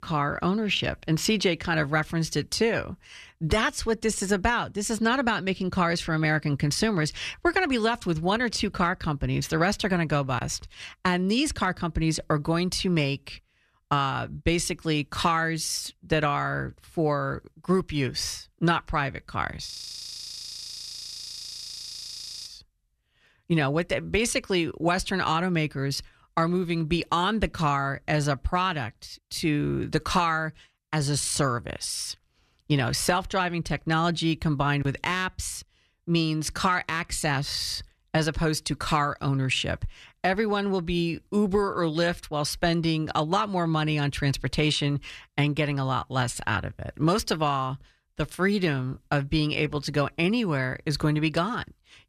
car ownership. And CJ kind of referenced it too. That's what this is about. This is not about making cars for American consumers. We're going to be left with one or two car companies. The rest are gonna go bust. And these car companies are going to make uh, basically cars that are for group use, not private cars. You know, what basically, Western automakers, are moving beyond the car as a product to the car as a service. You know, self-driving technology combined with apps means car access as opposed to car ownership. Everyone will be Uber or Lyft while spending a lot more money on transportation and getting a lot less out of it. Most of all, the freedom of being able to go anywhere is going to be gone.